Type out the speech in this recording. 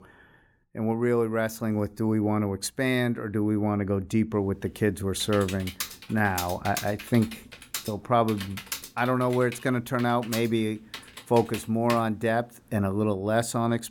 and we're really wrestling with: do we want to expand, or do we want to go deeper with the kids we're serving now? I, I think they'll probably. I don't know where it's going to turn out. Maybe. Focus more on depth and a little less on